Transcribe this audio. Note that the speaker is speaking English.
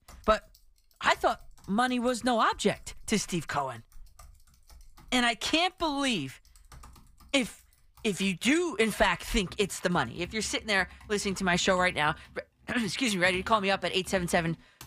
but I thought money was no object to Steve Cohen. And I can't believe if, if you do, in fact, think it's the money. If you're sitting there listening to my show right now, excuse me, ready to call me up at